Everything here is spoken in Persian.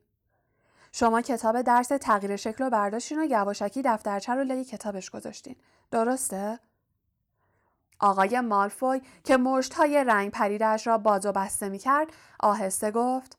شما کتاب درس تغییر شکل و برداشتین و گواشکی دفترچه رو لگی کتابش گذاشتین. درسته؟ آقای مالفوی که مرشت های رنگ پریدهاش را باز و بسته می کرد آهسته گفت